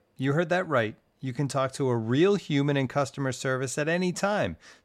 you heard that right. You can talk to a real human in customer service at any time.